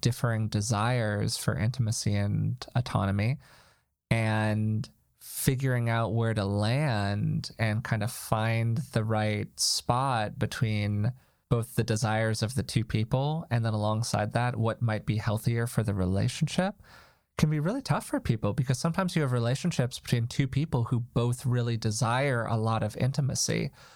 differing desires for intimacy and autonomy, and figuring out where to land and kind of find the right spot between both the desires of the two people, and then alongside that, what might be healthier for the relationship. Can be really tough for people because sometimes you have relationships between two people who both really desire a lot of intimacy.